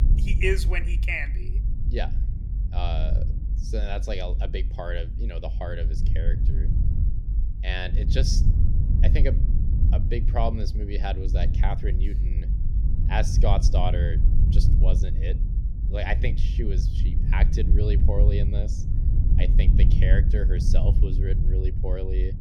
he is when he can be. Yeah, uh, so that's like a, a big part of you know the heart of his character, and it just I think a a big problem this movie had was that katherine newton as scott's daughter just wasn't it like i think she was she acted really poorly in this i think the character herself was written really poorly